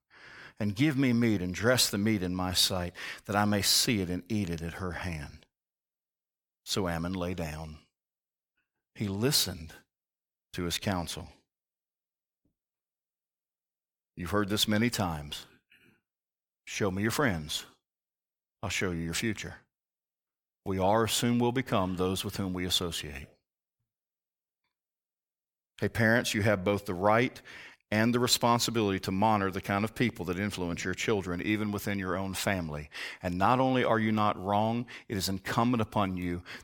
and give me meat, and dress the meat in my sight, that I may see it and eat it at her hand. So Ammon lay down. He listened to his counsel. You've heard this many times. Show me your friends, I'll show you your future. We are, or soon will become, those with whom we associate. Hey, parents, you have both the right and the responsibility to monitor the kind of people that influence your children, even within your own family. And not only are you not wrong, it is incumbent upon you